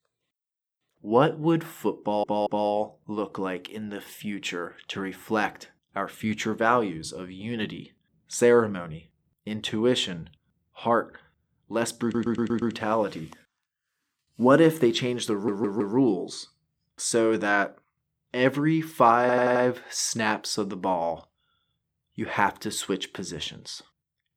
what would football look like in the future to reflect our future values of unity ceremony intuition heart less brutality what if they change the rules so that every 5 snaps of the ball you have to switch positions